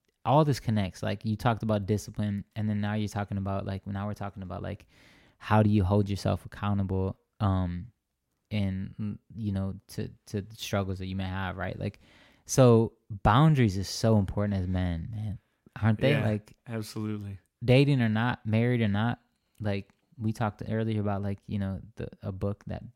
all this connects. Like you talked about discipline, and then now you're talking about like now we're talking about like how do you hold yourself accountable, um and you know to to the struggles that you may have, right? Like. So boundaries is so important as men, man, Aren't they? Yeah, like Absolutely. Dating or not, married or not, like we talked earlier about like, you know, the a book that